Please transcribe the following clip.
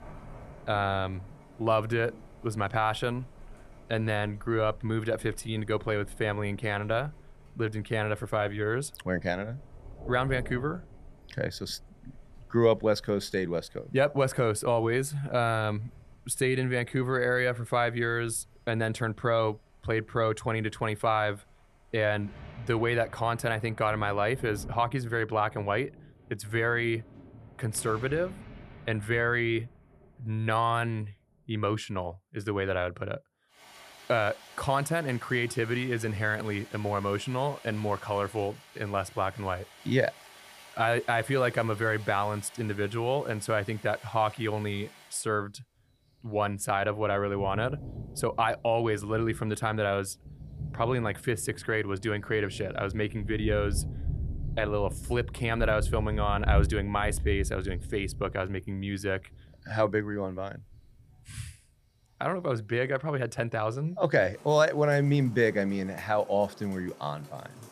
Um, loved it. it. Was my passion. And then grew up, moved at fifteen to go play with family in Canada. Lived in Canada for five years. Where in Canada? Around Vancouver. Okay, so s- grew up West Coast, stayed West Coast. Yep, West Coast always. Um, stayed in Vancouver area for five years, and then turned pro. Played pro twenty to twenty-five. And the way that content I think got in my life is hockey is very black and white. It's very conservative and very non-emotional is the way that I would put it. Uh, content and creativity is inherently more emotional and more colorful and less black and white. Yeah. I, I feel like I'm a very balanced individual. And so I think that hockey only served one side of what I really wanted. So I always, literally from the time that I was probably in like fifth, sixth grade, was doing creative shit. I was making videos at a little flip cam that I was filming on. I was doing MySpace. I was doing Facebook. I was making music. How big were you on Vine? I don't know if I was big. I probably had ten thousand. Okay. Well, I, when I mean big, I mean how often were you on Vine?